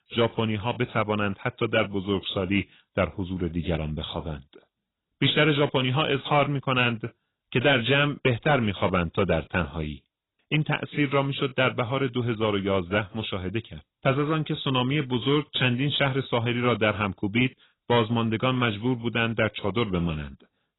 ژاپنی ها بتوانند حتی در بزرگسالی در حضور دیگران بخوابند. بیشتر ژاپنی ها اظهار می کنند که در جمع بهتر میخوابند تا در تنهایی این تأثیر را میشد در بهار 2011 مشاهده کرد پس از آنکه سونامی بزرگ چندین شهر ساحلی را در هم کوبید بازماندگان مجبور بودند در چادر بمانند